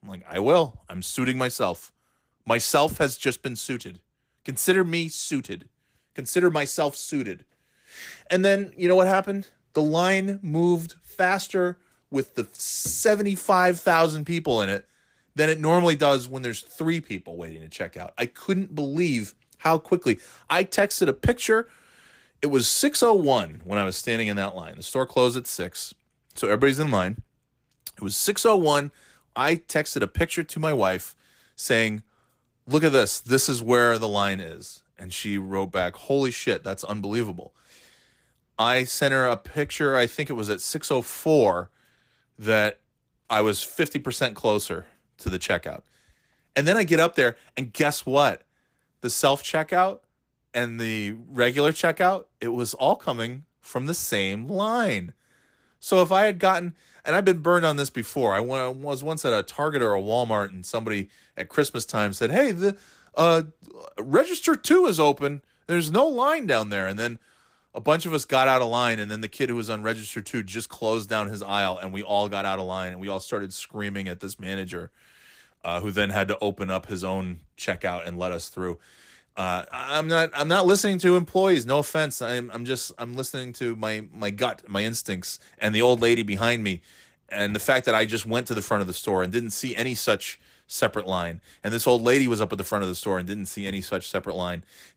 like, I will. I'm suiting myself. Myself has just been suited. Consider me suited consider myself suited and then you know what happened the line moved faster with the 75000 people in it than it normally does when there's three people waiting to check out i couldn't believe how quickly i texted a picture it was 601 when i was standing in that line the store closed at 6 so everybody's in line it was 601 i texted a picture to my wife saying look at this this is where the line is and she wrote back holy shit that's unbelievable i sent her a picture i think it was at 604 that i was 50% closer to the checkout and then i get up there and guess what the self checkout and the regular checkout it was all coming from the same line so if i had gotten and i've been burned on this before i was once at a target or a walmart and somebody at christmas time said hey the uh register 2 is open. There's no line down there and then a bunch of us got out of line and then the kid who was on register 2 just closed down his aisle and we all got out of line and we all started screaming at this manager uh, who then had to open up his own checkout and let us through. Uh, I'm not I'm not listening to employees, no offense. I I'm, I'm just I'm listening to my, my gut, my instincts and the old lady behind me and the fact that I just went to the front of the store and didn't see any such separate line and this old lady was up at the front of the store and didn't see any such separate line